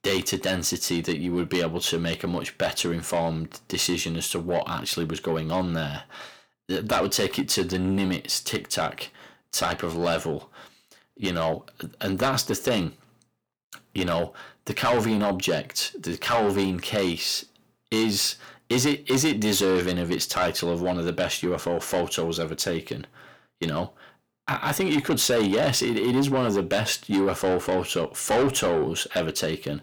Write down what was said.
data density that you would be able to make a much better informed decision as to what actually was going on there. That would take it to the Nimitz tic tac type of level, you know, and that's the thing, you know, the Calvin object, the Calvin case is. Is it is it deserving of its title of one of the best UFO photos ever taken? You know, I think you could say yes. It, it is one of the best UFO photo, photos ever taken.